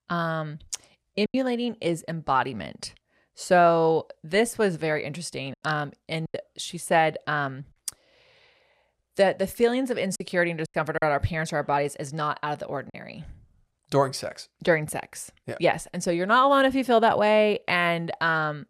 um, emulating is embodiment. So this was very interesting, um, and she said um, that the feelings of insecurity and discomfort around our parents or our bodies is not out of the ordinary during sex. During sex. Yeah. Yes. And so you're not alone if you feel that way and um